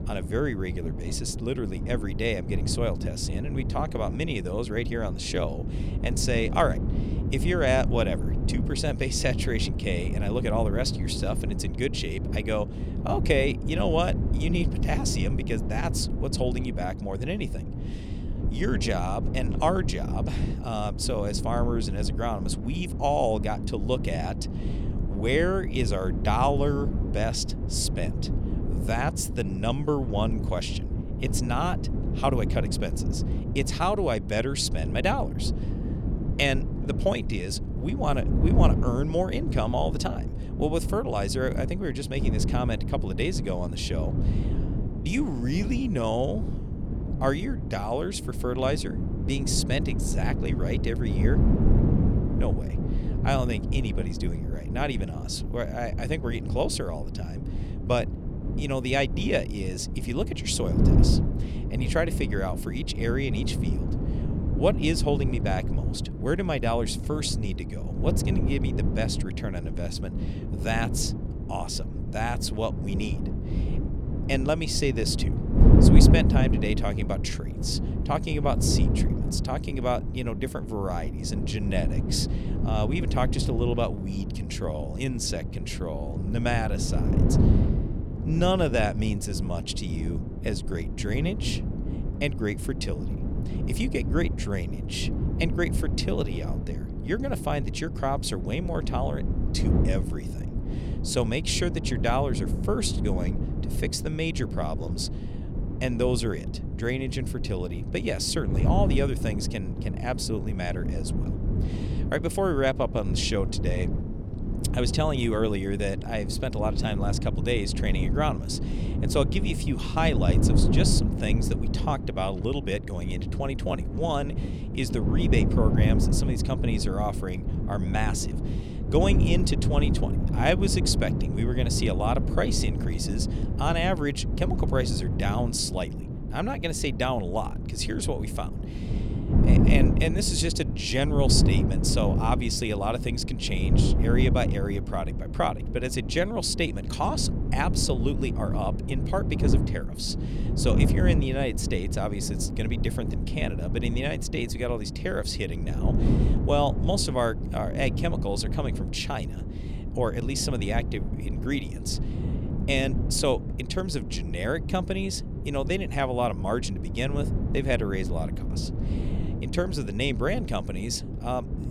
on a very regular basis, literally every day, I'm getting soil tests in. And we talk about many of those right here on the show and say, all right, if you're at whatever, 2% base saturation K, and I look at all the rest of your stuff and it's in good shape, I go, okay, you know what? You need potassium because that's what's holding you back more than anything. Your job and our job. Uh, so, as farmers and as agronomists, we've all got to look at where is our dollar best spent? That's the number one question. It's not how do I cut expenses. It's how do I better spend my dollars? And the point is we want to we want to earn more income all the time. Well, with fertilizer, I think we were just making this comment a couple of days ago on the show. Do you really know are your dollars for fertilizer being spent exactly right every year? No way. I don't think anybody's doing it right. not even us. I think we're getting closer all the time, but you know the idea is if you look at your soil tests and you try to figure out for each area in each field what is holding me back most where do my dollars first need to go what's going to give me the best return on investment that's awesome that's what we need and let me say this too so we spent time today talking about traits talking about seed treatments talking about you know different varieties and genetics uh, we even talked just a little about weed control insect control nematocides None of that means as much to you as great drainage and great fertility. If you get great drainage and great fertility out there, you're going to find that your crops are way more tolerant to everything. So make sure that your dollars are first going to fix the major problems, and those are it, drainage and fertility. But yes, certainly all the other things can can absolutely matter as well. All right, before we wrap up on the show today, i was telling you earlier that i've spent a lot of time the last couple of days training agronomists and so i'll give you a few highlights of just some things that we talked about a little bit going into 2020 one is the rebate programs that some of these companies are offering are massive going into 2020 i was expecting we were going to see a lot of price increases on average chemical prices are down slightly now i'm not going to say down a lot because here's what we found and and this is just a general statement. so obviously a lot of things can change area by area, product by product. but as a general statement, costs absolutely are up, in part because of tariffs. so if you're in the united states, obviously it's going to be different than canada. but in the united states, we've got all these tariffs hitting now. well, most of our egg our chemicals are coming from china, or at least some of the active ingredients. and so in terms of generic companies, you know, they didn't have a lot of margin to begin with. they've had to raise a lot of costs. In terms of the name brand companies, um,